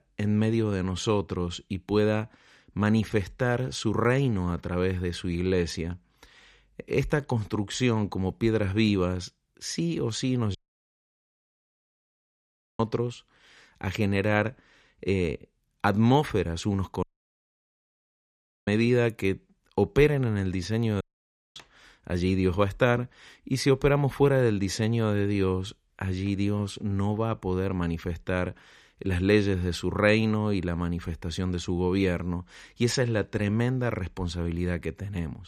en medio de nosotros y pueda manifestar su reino a través de su iglesia. Esta construcción como piedras vivas sí o sí nos lleva otros, a generar eh, atmósferas unos con medida que operen en el diseño Dios, allí Dios va a estar, y si operamos fuera del diseño de Dios, allí Dios no va a poder manifestar las leyes de su reino y la manifestación de su gobierno, y esa es la tremenda responsabilidad que